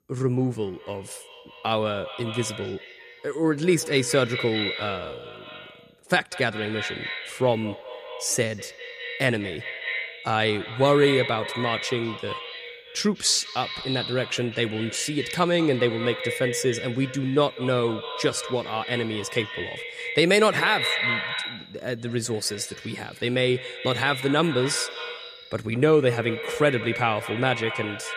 removal of our invisible, or at least a surgical uh, fact gathering mission from said enemy. I worry about marching the. Troops up in that direction. They will see it coming, and they will make defences. And we do not know just what our enemy is capable of. They may not have the resources that we have. They may not have the numbers, but we know they have incredibly powerful magic. And